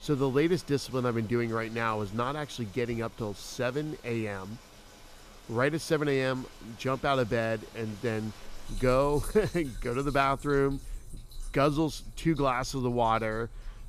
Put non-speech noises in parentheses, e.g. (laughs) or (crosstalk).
so the latest discipline i've been doing right now is not actually getting up till 7 a.m right at 7 a.m jump out of bed and then go (laughs) go to the bathroom guzzles two glasses of water